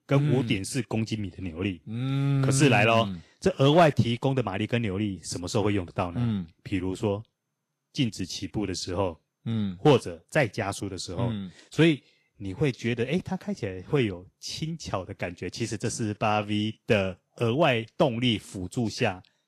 跟五点四公斤米的扭力，嗯，可是来喽、哦嗯，这额外提供的马力跟扭力什么时候会用得到呢？嗯，比如说静止起步的时候，嗯，或者再加速的时候，嗯，所以你会觉得，哎，它开起来会有轻巧的感觉，其实这是八 V 的额外动力辅助下